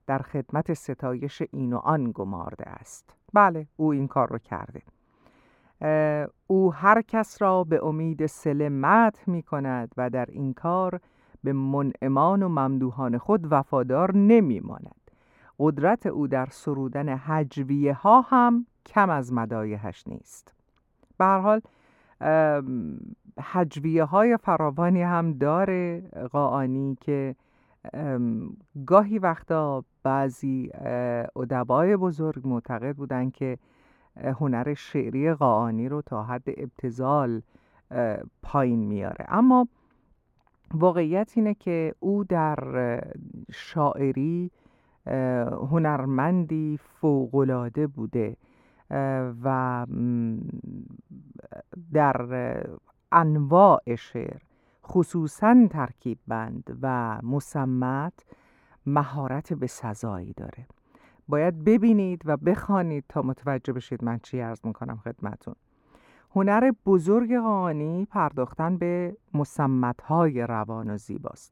در خدمت ستایش این و آن گمارده است بله او این کار رو کرده او هر کس را به امید سله مد می کند و در این کار به منعمان و ممدوحان خود وفادار نمی ماند. قدرت او در سرودن هجویه ها هم کم از مدایهش نیست. حال هجویه های فراوانی هم داره قانی که گاهی وقتا بعضی ادبای بزرگ معتقد بودند که هنر شعری قاعانی رو تا حد ابتزال پایین میاره اما واقعیت اینه که او در شاعری هنرمندی فوقلاده بوده و در انواع شعر خصوصا ترکیب بند و مسمت مهارت به سزایی داره باید ببینید و بخوانید تا متوجه بشید من چی ارز میکنم خدمتون. هنر بزرگ قانی پرداختن به مسمت روان و